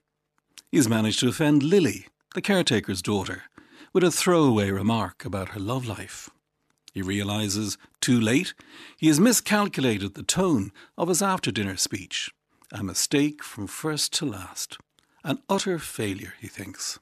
He has managed to offend Lily, the caretaker's daughter, with a throwaway remark about her love life. He realizes too late, he has miscalculated the tone of his after-dinner speech. A mistake from first to last, an utter failure, he thinks.